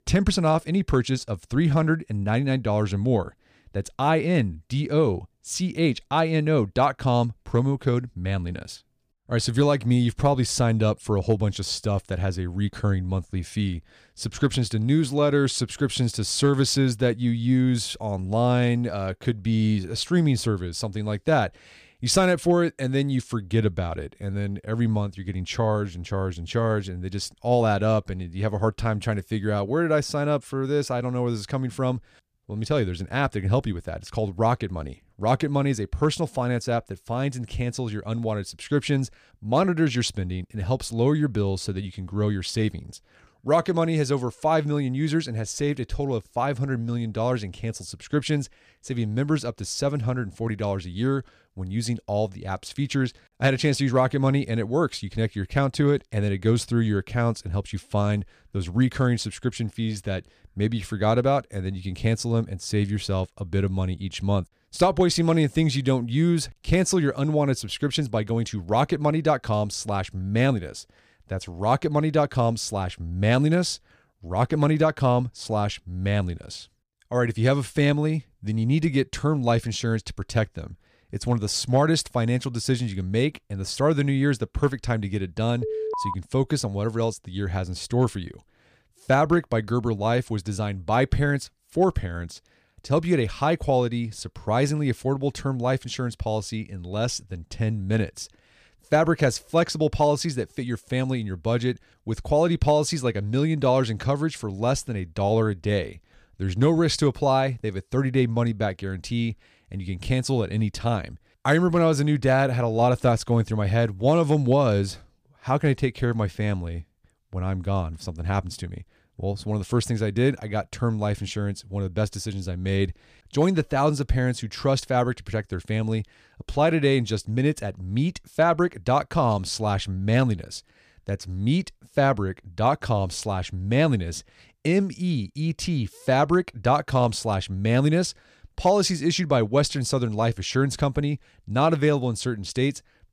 10% off any purchase of $399 or more. That's I N D O C H I N O.com, promo code manliness. All right, so if you're like me, you've probably signed up for a whole bunch of stuff that has a recurring monthly fee. Subscriptions to newsletters, subscriptions to services that you use online, uh, could be a streaming service, something like that. You sign up for it and then you forget about it. And then every month you're getting charged and charged and charged, and they just all add up. And you have a hard time trying to figure out where did I sign up for this? I don't know where this is coming from. Well, let me tell you, there's an app that can help you with that. It's called Rocket Money. Rocket Money is a personal finance app that finds and cancels your unwanted subscriptions, monitors your spending, and helps lower your bills so that you can grow your savings. Rocket Money has over five million users and has saved a total of five hundred million dollars in canceled subscriptions, saving members up to seven hundred and forty dollars a year when using all of the app's features. I had a chance to use Rocket Money and it works. You connect your account to it, and then it goes through your accounts and helps you find those recurring subscription fees that maybe you forgot about, and then you can cancel them and save yourself a bit of money each month. Stop wasting money on things you don't use. Cancel your unwanted subscriptions by going to RocketMoney.com/manliness. That's rocketmoney.com slash manliness. Rocketmoney.com slash manliness. All right, if you have a family, then you need to get term life insurance to protect them. It's one of the smartest financial decisions you can make, and the start of the new year is the perfect time to get it done so you can focus on whatever else the year has in store for you. Fabric by Gerber Life was designed by parents for parents to help you get a high quality, surprisingly affordable term life insurance policy in less than 10 minutes. Fabric has flexible policies that fit your family and your budget with quality policies like a million dollars in coverage for less than a dollar a day. There's no risk to apply. They have a 30 day money back guarantee, and you can cancel at any time. I remember when I was a new dad, I had a lot of thoughts going through my head. One of them was how can I take care of my family when I'm gone if something happens to me? Well, so one of the first things I did, I got term life insurance, one of the best decisions I made. Join the thousands of parents who trust fabric to protect their family. Apply today in just minutes at meatfabric.com slash manliness. That's meetfabric.com slash manliness. M-E-E-T fabric.com slash manliness. Policies issued by Western Southern Life Assurance Company, not available in certain states.